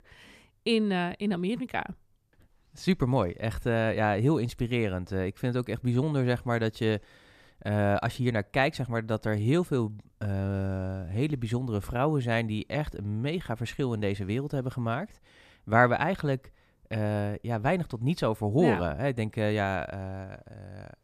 in, uh, in Amerika. Super mooi, echt uh, ja, heel inspirerend. Uh, ik vind het ook echt bijzonder zeg maar dat je uh, als je hier naar kijkt zeg maar dat er heel veel uh, hele bijzondere vrouwen zijn die echt een mega verschil in deze wereld hebben gemaakt, waar we eigenlijk uh, ja weinig tot niets over horen. Ja. Hè? Ik Denk uh, ja